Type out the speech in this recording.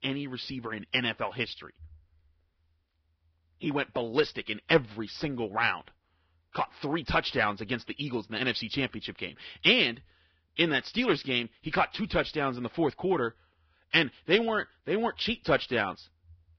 any receiver in NFL history. He went ballistic in every single round. Caught three touchdowns against the Eagles in the NFC Championship game. And in that Steelers game, he caught two touchdowns in the fourth quarter and they weren't they weren't cheat touchdowns